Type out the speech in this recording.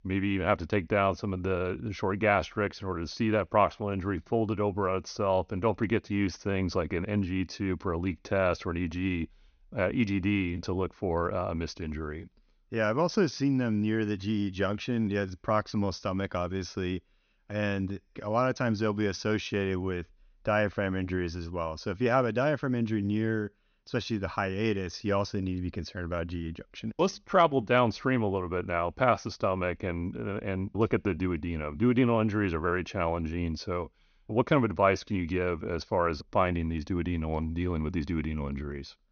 maybe you have to take down some of the short gastrics in order to see that proximal injury folded over itself and don't forget to use things like an NG tube for a leak test or an EG uh, EGD to look for a missed injury. Yeah, I've also seen them near the GE junction, you have the proximal stomach obviously, and a lot of times they'll be associated with diaphragm injuries as well. So if you have a diaphragm injury near Especially the hiatus, you also need to be concerned about GE junction. Let's travel downstream a little bit now, past the stomach, and and look at the duodenum. Duodenal injuries are very challenging. So, what kind of advice can you give as far as finding these duodenal and dealing with these duodenal injuries?